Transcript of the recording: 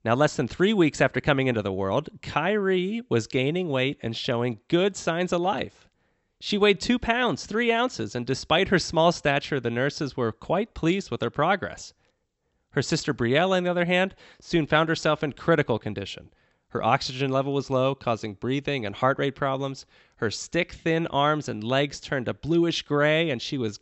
Now, less than three weeks after coming into the world, Kyrie was gaining weight and showing good signs of life. She weighed two pounds, three ounces, and despite her small stature, the nurses were quite pleased with her progress. Her sister Brielle, on the other hand, soon found herself in critical condition. Her oxygen level was low, causing breathing and heart rate problems. Her stick thin arms and legs turned a bluish gray, and she was